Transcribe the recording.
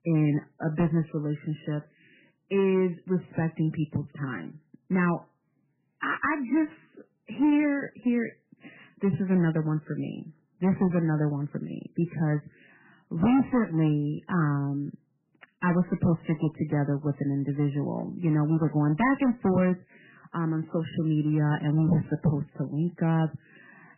in a business relationship is respecting people's time. Now, I, I just here, here, this is another one for me. This is another one for me because recently um, I was supposed to get together with an individual. You know, we were going back and forth um, on social media and we were supposed to link up.